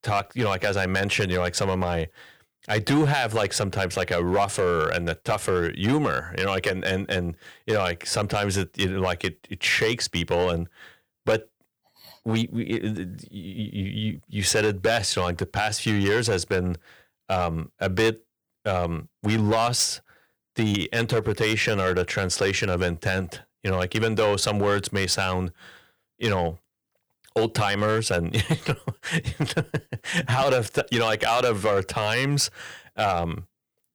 talked you know like as i mentioned you know like some of my I do have like sometimes like a rougher and a tougher humor, you know. like can and and you know like sometimes it, it like it it shakes people and but we we it, you you said it best. You know, like the past few years has been um, a bit. Um, we lost the interpretation or the translation of intent. You know, like even though some words may sound, you know. Old timers and you know, out of you know, like out of our times, um